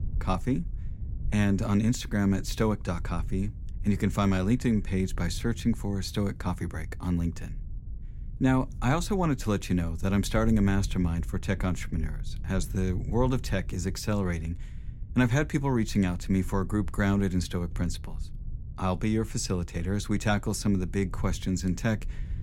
and on Instagram at stoic.coffee, and you can find my LinkedIn page by searching for Stoic Coffee Break on LinkedIn. Now, I also wanted to let you know that I'm starting a mastermind for tech entrepreneurs as the world of tech is accelerating, and I've had people reaching out to me for a group grounded in Stoic principles. I'll be your facilitator as we tackle some of the big questions in tech